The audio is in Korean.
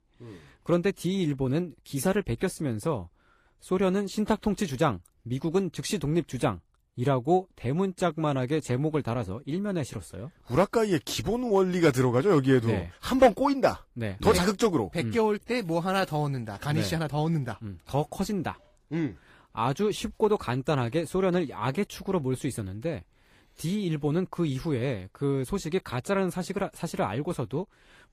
음. 그런데 디일보는 기사를 베꼈으면서 소련은 신탁 통치 주장, 미국은 즉시 독립 주장. 이라고 대문짝만하게 제목을 달아서 일면에 실었어요. 우라카이의 기본 원리가 들어가죠 여기에도 네. 한번 꼬인다. 네. 더 네. 자극적으로 백개올때뭐 음. 하나 더 얻는다. 가니시 네. 하나 더 얻는다. 음. 더 커진다. 음, 아주 쉽고도 간단하게 소련을 야개 축으로 몰수 있었는데, D 일본은 그 이후에 그 소식이 가짜라는 사실을, 사실을 알고서도